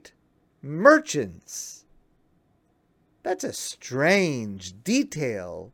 merchants? That's a strange detail